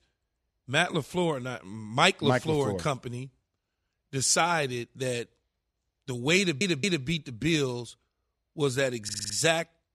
Matt Lafleur, not Mike LaFleur, Mike Lafleur, and company, decided that the way to beat the Bills was that exact